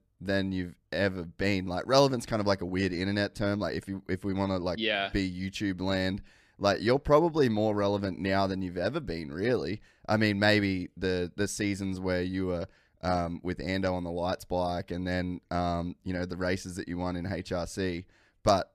than you've ever been. Like relevance, kind of like a weird internet term. Like if you, if we want to, like, yeah. be YouTube land. Like you're probably more relevant now than you've ever been. Really, I mean, maybe the the seasons where you were um, with Ando on the Lights bike, and then um, you know the races that you won in HRC, but